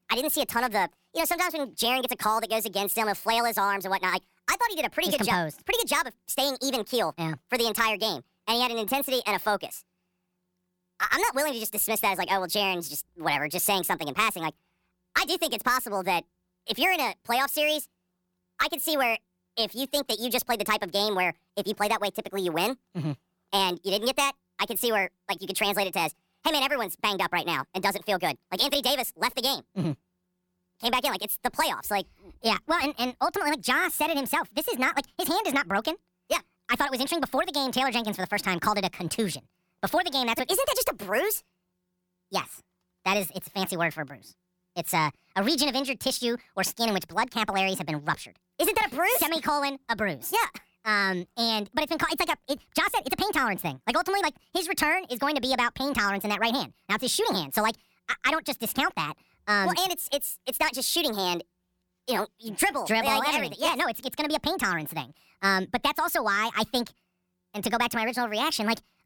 I didn't see a ton of the. You know, sometimes when Jaron gets a call that goes against him, he'll flail his arms and whatnot. Like I thought he did a pretty He's good composed. job. Pretty good job of staying even keel yeah. for the entire game. And he had an intensity and a focus. I'm not willing to just dismiss that as like, oh well, Jaron's just whatever, just saying something in passing. Like I do think it's possible that if you're in a playoff series, I could see where if you think that you just played the type of game where if you play that way, typically you win mm-hmm. and you didn't get that, I could see where like you could translate it to as, hey man, everyone's banged up right now and doesn't feel good. Like Anthony Davis left the game. Mm-hmm. Came back in. Like it's the playoffs. Like Yeah. Well, and and ultimately, like Josh said it himself. This is not like his hand is not broken. Yeah. I thought it was interesting. Before the game, Taylor Jenkins for the first time called it a contusion. Before the game, that's but what isn't that just a bruise? Yes, that is. It's a fancy word for a bruise. It's uh, a region of injured tissue or skin in which blood capillaries have been ruptured. Isn't that a bruise? Semicolon a bruise. Yeah. Um And but it's been called. It's like a. It, Josh said it's a pain tolerance thing. Like ultimately, like his return is going to be about pain tolerance in that right hand. Now it's his shooting hand. So like, I, I don't just discount that. Um, well, and it's it's it's not just shooting hand, you know. You dribble, dribble, like everything. everything. Yes. Yeah, no, it's it's going to be a pain tolerance thing. Um, but that's also why I think, and to go back to my original reaction, like